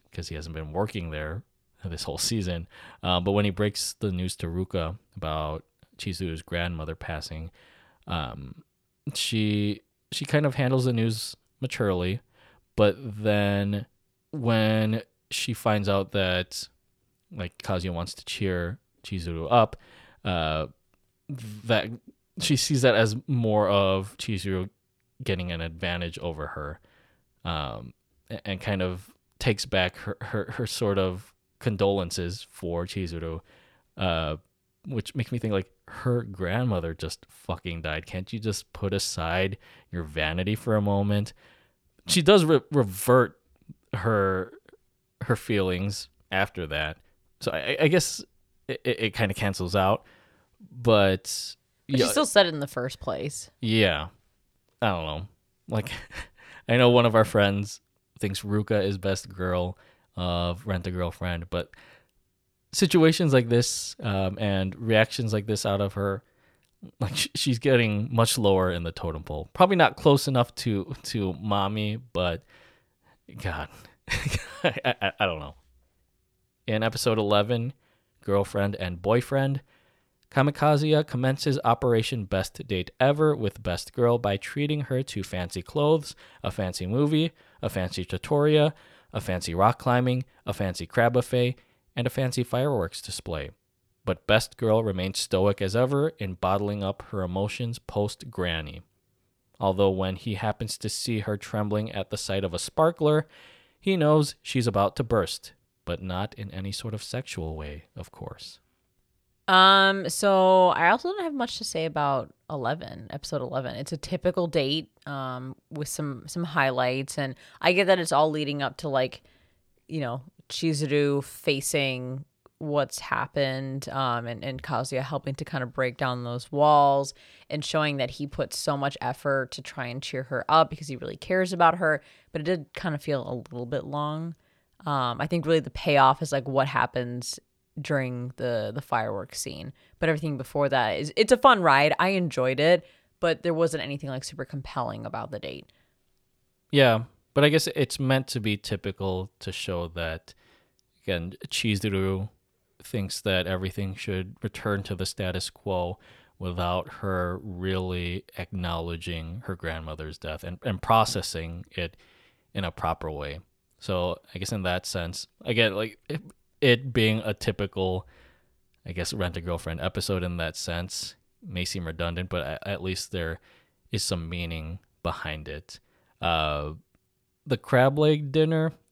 because he hasn't been working there this whole season. Um but when he breaks the news to Ruka about Chizu's grandmother passing, um she she kind of handles the news maturely but then when she finds out that like kazuya wants to cheer chizuru up uh that she sees that as more of chizuru getting an advantage over her um and kind of takes back her her, her sort of condolences for chizuru uh which makes me think like her grandmother just fucking died can't you just put aside your vanity for a moment she does re- revert her her feelings after that so i i guess it, it, it kind of cancels out but, but yeah. she still said it in the first place yeah i don't know like i know one of our friends thinks Ruka is best girl of rent-a-girlfriend but situations like this um, and reactions like this out of her like sh- she's getting much lower in the totem pole probably not close enough to to mommy but god I, I, I don't know in episode 11 girlfriend and boyfriend kamikaze commences operation best date ever with best girl by treating her to fancy clothes a fancy movie a fancy tutoria a fancy rock climbing a fancy crab buffet and a fancy fireworks display, but Best Girl remains stoic as ever in bottling up her emotions post-granny. Although when he happens to see her trembling at the sight of a sparkler, he knows she's about to burst, but not in any sort of sexual way, of course. Um. So I also don't have much to say about eleven episode eleven. It's a typical date um, with some some highlights, and I get that it's all leading up to like, you know. Chizuru facing what's happened, um, and and Kazuya helping to kind of break down those walls and showing that he put so much effort to try and cheer her up because he really cares about her. But it did kind of feel a little bit long. Um, I think really the payoff is like what happens during the the fireworks scene. But everything before that is it's a fun ride. I enjoyed it, but there wasn't anything like super compelling about the date. Yeah. But I guess it's meant to be typical to show that, again, Chizuru thinks that everything should return to the status quo without her really acknowledging her grandmother's death and, and processing it in a proper way. So I guess in that sense, again, like it, it being a typical, I guess, Rent-A-Girlfriend episode in that sense may seem redundant, but at least there is some meaning behind it. Uh, the crab leg dinner